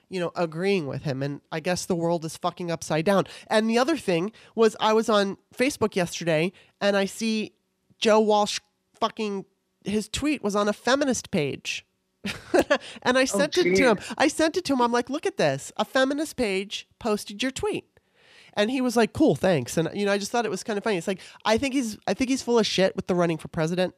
you know agreeing with him and i guess the world is fucking upside down and the other thing was i was on facebook yesterday and i see joe walsh fucking his tweet was on a feminist page and i sent oh, it geez. to him i sent it to him i'm like look at this a feminist page posted your tweet and he was like cool thanks and you know i just thought it was kind of funny it's like i think he's i think he's full of shit with the running for president